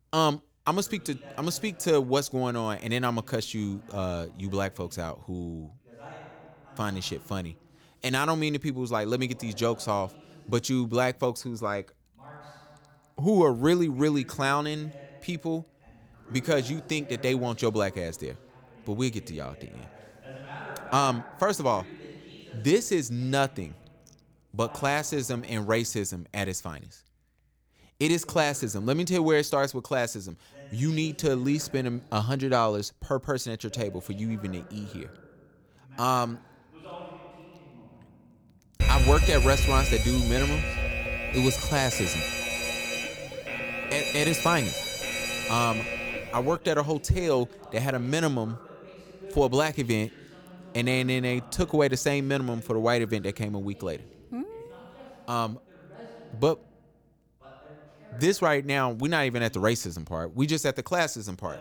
Um, I'm gonna speak to I'm gonna speak to what's going on, and then I'm gonna cuss you, uh, you black folks out, who find this shit funny. And I don't mean the people who's like, let me get these jokes off, but you black folks who's like, who are really really clowning people because you think that they want your black ass there. But we'll get to y'all at the end. Um, first of all this is nothing but classism and racism at its finest it is classism let me tell you where it starts with classism you need to at least spend a hundred dollars per person at your table for you even to eat here um i've worked at restaurants that do minimums it was classism at, at its finest um i worked at a hotel that had a minimum for a black event and then and they took away the same minimum for the white event that came a week later mm. um but this right now we're not even at the racism part we just at the classism part